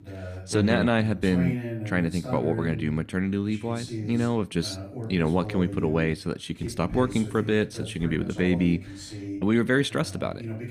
so mm-hmm. nat and i have been trying to think about what we're going to do maternity leave wise you know of just you know what can we put away so that she can stop working for a bit so that she can be with the baby and we were very stressed about it